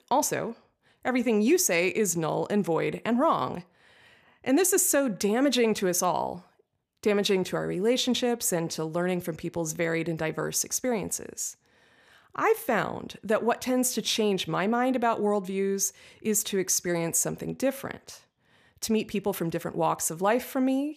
Also, everything you say is null and void and wrong. And this is so damaging to us all, damaging to our relationships and to learning from people's varied and diverse experiences. I've found that what tends to change my mind about worldviews is to experience something different, to meet people from different walks of life from me,